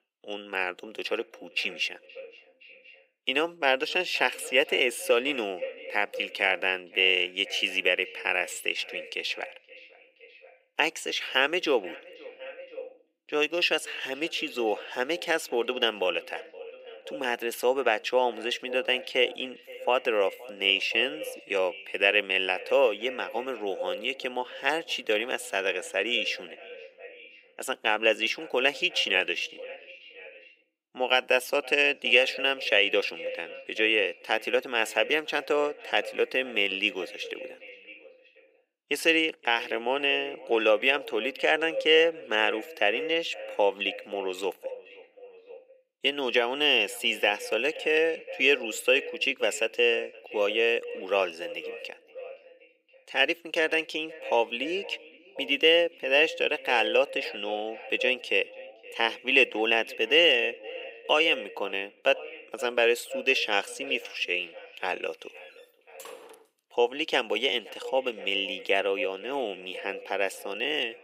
نه اون مردم دچار پوچی میشن اینا برداشتن شخصیت استالین تبدیل کردن به یه چیزی برای پرستش تو این کشور عکسش همه جا بود جایگاهش از همه چیز و همه کس برده بودن بالاتر تو مدرسه ها به بچه ها آموزش میدادند که این فادر of نیشنز یا پدر ملت ها یه مقام روحانیه که ما هر چی داریم از صدق سری ایشونه اصلا قبل از ایشون کلا هیچی نداشتیم مقدسات دیگرشون هم شهیداشون بودن به جای تعطیلات مذهبی هم چندتا تعطیلات ملی گذاشته بودن یه سری قهرمان قلابی هم تولید کردن که معروف ترینش پاولیک موروزوفه یه نوجوان 13 ساله که توی روستای کوچیک وسط کوهای اورال زندگی میکرد تعریف میکردن که این پاولیک میدیده پدرش داره قلاتشونو به جای که تحویل دولت بده قایم میکنه بعد مثلا برای سود شخصی میفروشه این قلاتو پاولیک هم با یه انتخاب ملی گرایانه و میهن پرستانه